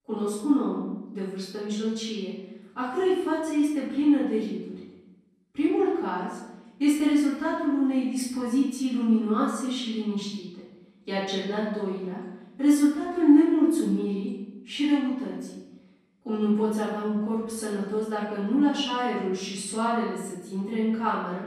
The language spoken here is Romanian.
Cunosc un om de vârstă mijlocie, a cărui față este plină de riduri. Primul caz este rezultatul unei dispoziții luminoase și liniștite, iar cel de-al doilea, rezultatul nemulțumirii și răutății. Cum nu poți avea un corp sănătos dacă nu lași aerul și soarele să ți în cameră,